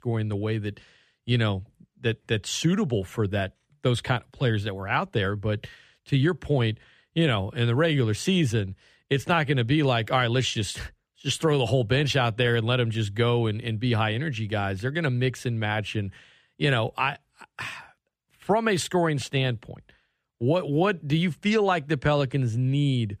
the way that, you know, that that's suitable for that those kind of players that were out there. But to your point, you know, in the regular season, it's not going to be like all right, let's just just throw the whole bench out there and let them just go and, and be high energy guys. They're going to mix and match, and you know, I, I from a scoring standpoint. What what do you feel like the Pelicans need